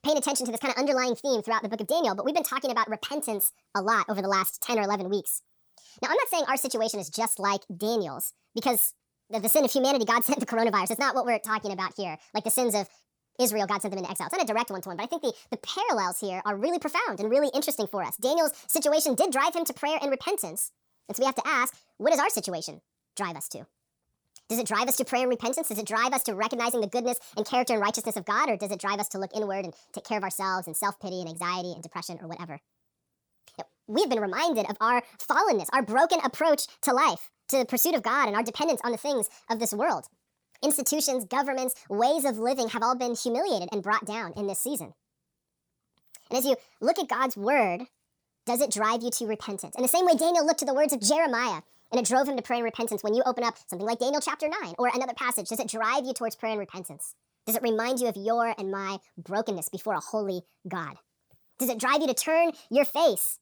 paying attention to this kind of underlying theme throughout the book of Daniel, but we've been talking about repentance a lot over the last 10 or 11 weeks. Now, I'm not saying our situation is just like Daniel's. Because the, the sin of humanity, God sent the coronavirus. It's not what we're talking about here. Like the sins of Israel, God sent them into exile. It's not a direct one to one, but I think the, the parallels here are really profound and really interesting for us. Daniel's situation did drive him to prayer and repentance. And so we have to ask what does our situation drive us to? Does it drive us to prayer and repentance? Does it drive us to recognizing the goodness and character and righteousness of God? Or does it drive us to look inward and take care of ourselves and self pity and anxiety and depression or whatever? You know, we have been reminded of our fallenness, our broken approach to life, to the pursuit of God and our dependence on the things of this world. Institutions, governments, ways of living have all been humiliated and brought down in this season. And as you look at God's word, does it drive you to repentance? In the same way Daniel looked to the words of Jeremiah and it drove him to prayer and repentance, when you open up something like Daniel chapter 9 or another passage, does it drive you towards prayer and repentance? Does it remind you of your and my brokenness before a holy? God? Does it drive you to turn your face